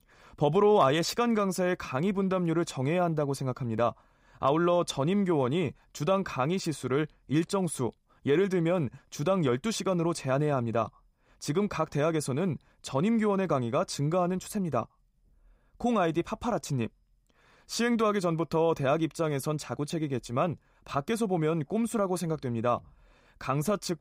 법으로 아예 시간 강사의 강의 분담률을 정해야 한다고 생각합니다. 아울러 전임 교원이 주당 강의 시수를 일정수, 예를 들면 주당 12시간으로 제한해야 합니다. 지금 각 대학에서는 전임 교원의 강의가 증가하는 추세입니다. 콩 아이디 파파라치님. 시행도 하기 전부터 대학 입장에선 자구책이겠지만 밖에서 보면 꼼수라고 생각됩니다. 강사